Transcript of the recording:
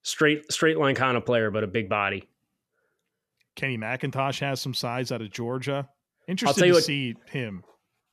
Straight straight line kind of player, but a big body. Kenny McIntosh has some size out of Georgia. Interesting to what, see him.